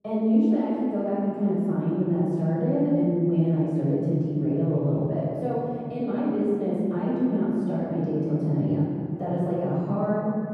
and usually i can go back and kind of find when that started and when i started to derail a little bit so in my business i do not start my day till 10 a.m that is like a hard